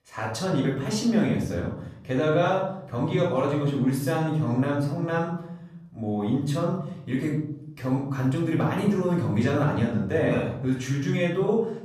(4280명이었어요) 게다가 경기가 벌어진 것이 울산 경남 성남 뭐 인천 이렇게 경, 관중들이 많이 들어오는 경기장은 아니었는데 네. 그래서 주중에도